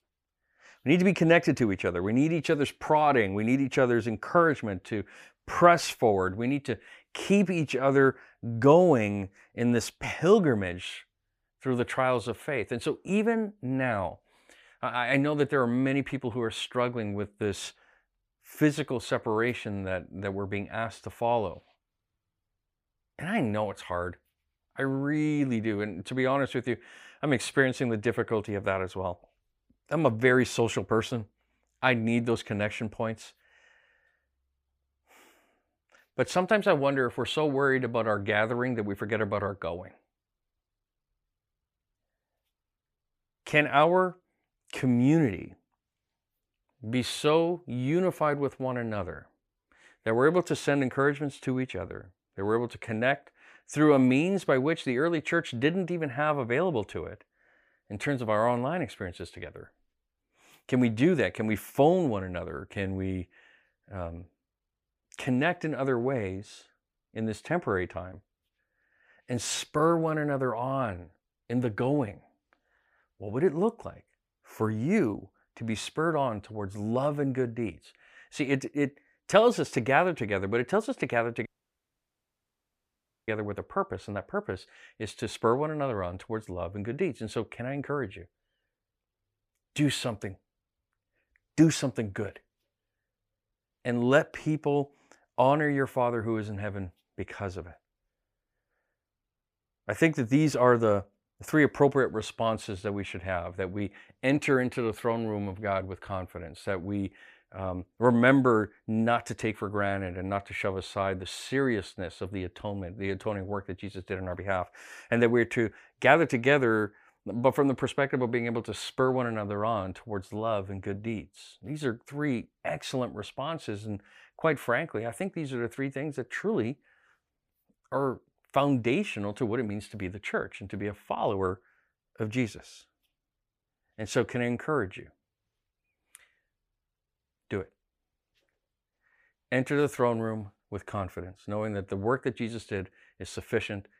We need to be connected to each other. We need each other's prodding. We need each other's encouragement to press forward. We need to keep each other going in this pilgrimage through the trials of faith. And so, even now, I know that there are many people who are struggling with this physical separation that, that we're being asked to follow. And I know it's hard. I really do. And to be honest with you, I'm experiencing the difficulty of that as well. I'm a very social person. I need those connection points. But sometimes I wonder if we're so worried about our gathering that we forget about our going. Can our community be so unified with one another that we're able to send encouragements to each other, that we're able to connect through a means by which the early church didn't even have available to it in terms of our online experiences together? Can we do that? Can we phone one another? Can we um, connect in other ways in this temporary time and spur one another on in the going? What would it look like for you to be spurred on towards love and good deeds? See, it, it tells us to gather together, but it tells us to gather together with a purpose, and that purpose is to spur one another on towards love and good deeds. And so, can I encourage you? Do something. Do something good and let people honor your Father who is in heaven because of it. I think that these are the three appropriate responses that we should have that we enter into the throne room of God with confidence, that we um, remember not to take for granted and not to shove aside the seriousness of the atonement, the atoning work that Jesus did on our behalf, and that we're to gather together. But from the perspective of being able to spur one another on towards love and good deeds. These are three excellent responses. And quite frankly, I think these are the three things that truly are foundational to what it means to be the church and to be a follower of Jesus. And so, can I encourage you? Do it. Enter the throne room with confidence, knowing that the work that Jesus did is sufficient,